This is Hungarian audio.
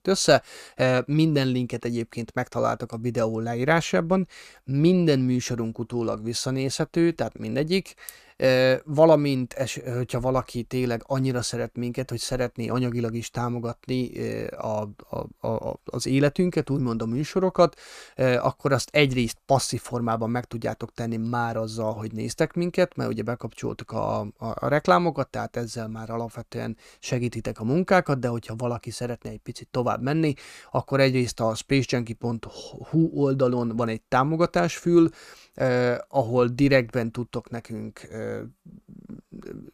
össze. Minden linket egyébként megtaláltak a videó leírásában, minden műsorunk utólag visszanézhető, tehát mindegyik. E, valamint, es, hogyha valaki tényleg annyira szeret minket, hogy szeretné anyagilag is támogatni e, a, a, a, az életünket, úgymond a műsorokat, e, akkor azt egyrészt passzív formában meg tudjátok tenni már azzal, hogy néztek minket, mert ugye bekapcsoltuk a, a, a reklámokat, tehát ezzel már alapvetően segítitek a munkákat, de hogyha valaki szeretne egy picit tovább menni, akkor egyrészt a spacejunkie.hu oldalon van egy támogatás fül, Uh, ahol direktben tudtok nekünk